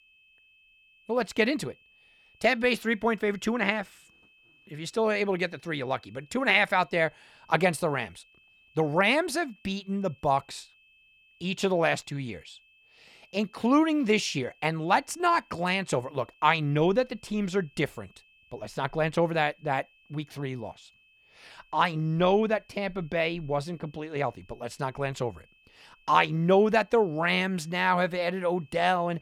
well, let's get into it. Tab base three point favorite two and a half. If you're still able to get the three, you're lucky. But two and a half out there against the Rams. The Rams have beaten the Bucks each of the last two years, including this year. And let's not glance over. It. Look, I know that the teams are different, but let's not glance over that that. Week three loss. I know that Tampa Bay wasn't completely healthy, but let's not glance over it. I know that the Rams now have added Odell, and,